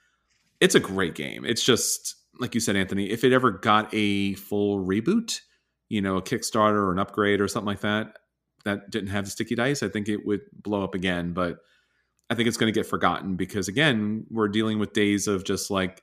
it's a great game. It's just, like you said, Anthony, if it ever got a full reboot, you know, a Kickstarter or an upgrade or something like that, that didn't have the sticky dice, I think it would blow up again. But I think it's going to get forgotten because, again, we're dealing with days of just like